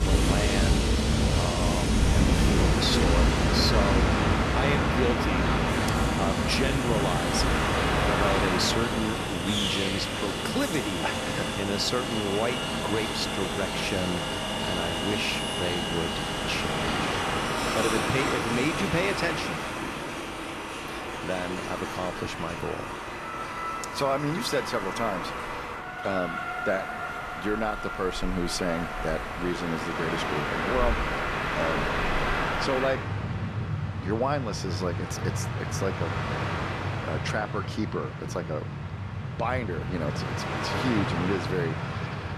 the land, um, and the people historically. So I am guilty. Of generalizing about a certain region's proclivity in a certain white grapes direction, and I wish they would change. But if it pay, if it made you pay attention, then I've accomplished my goal. So, I mean, you have said several times um, that you're not the person who's saying that Riesling is the greatest grape in the world. Um, so, like. Your wine list is like it's it's it's like a a trapper keeper. It's like a binder, you know, it's it's it's huge and it is very